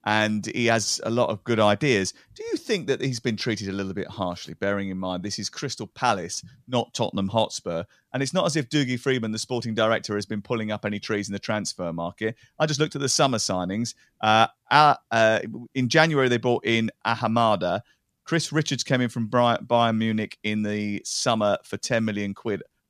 and he has a lot of good ideas do you think that he's been treated a little bit harshly bearing in mind this is crystal palace not tottenham hotspur and it's not as if doogie freeman the sporting director has been pulling up any trees in the transfer market i just looked at the summer signings uh, uh, uh in january they bought in ahamada chris richards came in from bayern munich in the summer for 10 million quid